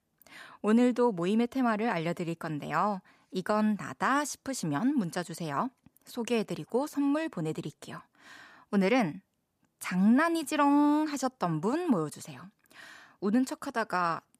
오늘도 모임의 테마를 알려드릴 건데요. 이건 나다 싶으시면 문자주세요. 소개해드리고 선물 보내드릴게요. 오늘은 장난이지롱 하셨던 분 모여주세요. 우는 척하다가